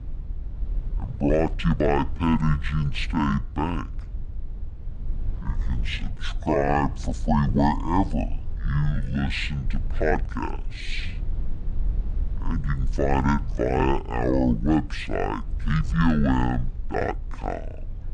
and brought to you by Pettigreen State Bank. You can subscribe for free wherever you listen to podcasts and you can find it via our website kvom.com.